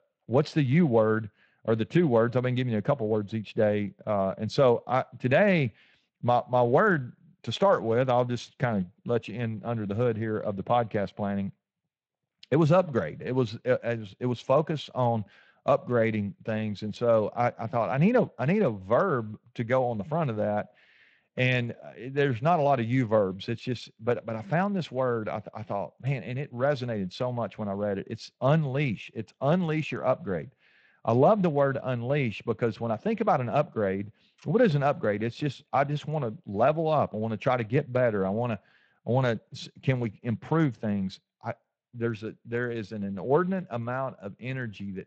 what's the you word or the two words. I've been giving you a couple words each day. Uh and so I, today my my word to start with i'll just kind of let you in under the hood here of the podcast planning it was upgrade it was it was, it was focused on upgrading things and so I, I thought i need a i need a verb to go on the front of that and there's not a lot of you verbs it's just but but i found this word i, th- I thought man and it resonated so much when i read it it's unleash it's unleash your upgrade I love the word "unleash" because when I think about an upgrade, what is an upgrade? It's just I just want to level up. I want to try to get better. I want to. I want to. Can we improve things? I, there's a there is an inordinate amount of energy